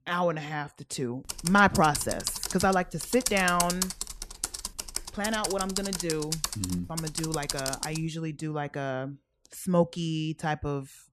Hour and a half to two. My process, because I like to sit down, plan out what I'm gonna do. Mm -hmm. I'm gonna do like a. I usually do like a smoky type of,